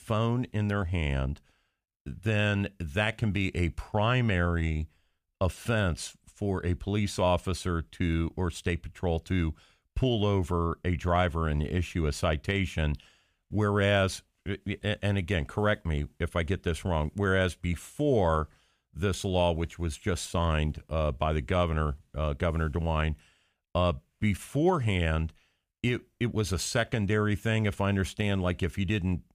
phone in their hand, then that can be a primary. Offense for a police officer to or state patrol to pull over a driver and issue a citation, whereas, and again, correct me if I get this wrong. Whereas before this law, which was just signed uh, by the governor, uh, Governor Dewine, uh, beforehand, it it was a secondary thing. If I understand, like if you didn't